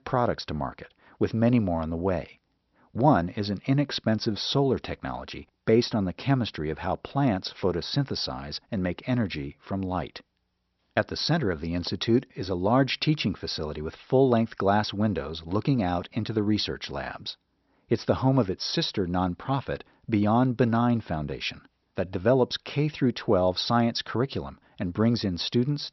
products to market, with many more on the way. One is an inexpensive solar technology. Based on the chemistry of how plants photosynthesize and make energy from light. At the center of the Institute is a large teaching facility with full length glass windows looking out into the research labs. It's the home of its sister nonprofit, Beyond Benign Foundation, that develops K 12 science curriculum and brings in students,